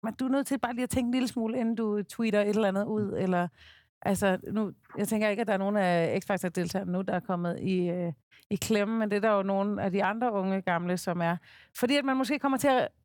Man, du er nødt til bare lige at tænke lidt lille smule, inden du tweeter et eller andet ud, mm. eller... Altså, nu, jeg tænker ikke, at der er nogen af x factor nu, der er kommet i, øh, i klemme, men det er der jo nogle af de andre unge gamle, som er... Fordi at man måske kommer til at